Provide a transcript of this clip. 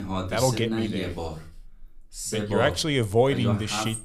That'll get me there. But you're actually avoiding the shit